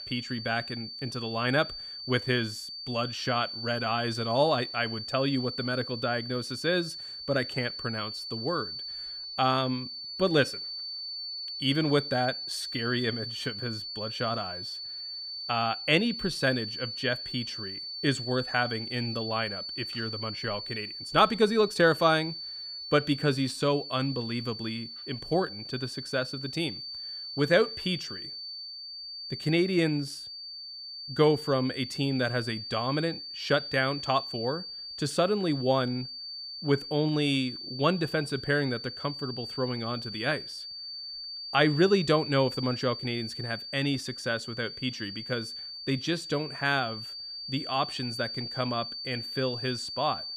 Petrie back in, into the lineup with his bloodshot red eyes. and all, I, I would tell you what the medical diagnosis is, but I can't pronounce the word. Um, but listen even with that scary image of his bloodshot eyes, uh, any percentage of Jeff Petrie is worth having in the lineup if you're the Montreal Canadiens. Not because he looks terrifying, but because he's so unbelievably important to the success of the team. Without Petrie, the Canadians go from a team that has a dominant shutdown top four to suddenly one with only one defensive pairing that they're comfortable throwing onto the ice. I really don't know if the Montreal Canadiens can have any success without Petrie because they just don't have the options that can come up and fill his spot.